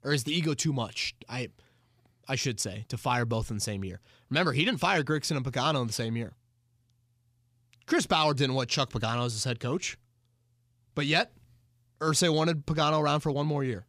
Or is the ego too much? I I should say, to fire both in the same year. Remember, he didn't fire Grigson and Pagano in the same year. Chris Ballard didn't want Chuck Pagano as his head coach. But yet, Urse wanted Pagano around for one more year.